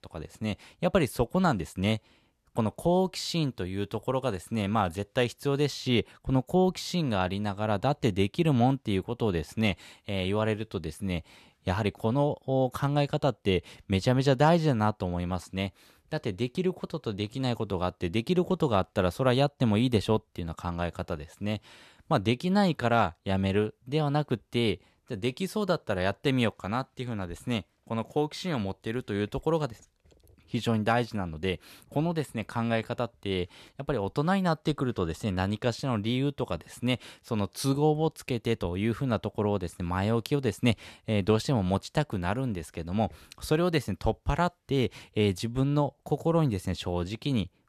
とかですね、やっぱりそこなんですね。この好奇心というところがですね、まあ絶対必要ですし、この好奇心がありながらだってできるもんっていうことをですね、えー、言われるとですね、やはりこの考え方ってめちゃめちゃ大事だなと思いますね。だってできることとできないことがあって、できることがあったらそれはやってもいいでしょうっていうような考え方ですね。まあできないからやめるではなくて、じゃあできそうだったらやってみようかなっていうふうなですね、この好奇心を持っているというところがですね、非常に大事なので、このですね、考え方って、やっぱり大人になってくるとですね、何かしらの理由とかですね、その都合をつけてというふうなところをですね、前置きをですね、どうしても持ちたくなるんですけども、それをですね、取っ払って、自分の心にですね、正直に